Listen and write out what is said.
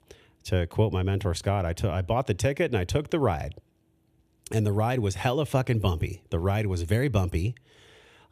To quote my mentor, Scott, I, t- I bought the ticket and I took the ride. And the ride was hella fucking bumpy. The ride was very bumpy.